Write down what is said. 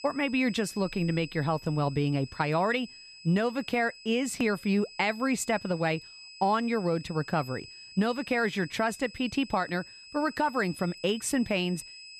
or maybe you're just looking to make your health and well being a priority, NovaCare is here for you every step of the way on your road to recovery. NovaCare is your trusted PT partner for recovering from aches and pains,